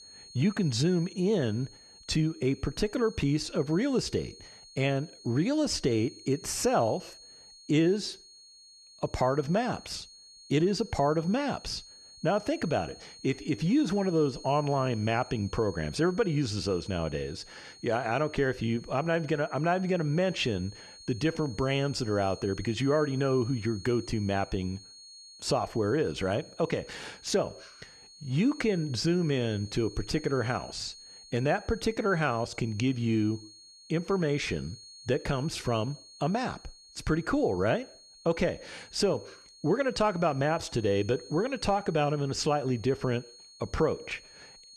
you can zoom in to a particular piece of real estate and real estate itself is a part of maps it is a part of maps now think about it. If if you use one of those online mapping programs, everybody uses those nowadays. Yeah, I, I don't care if you I'm not even gonna, I'm not even going to mention the different brands that are out there because you already know who your go-to mapping software is, right? Okay. So, you can zoom in to a particular house, and that particular house can give you information that comes from a map. It's pretty cool, right? Okay. So, we're going to talk about maps today, but we're going to talk about them in a slightly different approach